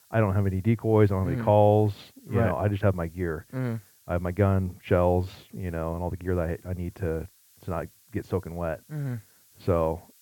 I don't have any decoys, I don't have mm. any calls. You right. know, I just have my gear. Mm. I have my gun shells, you know, and all the gear that I, I need to to not get soaking wet. Mm. So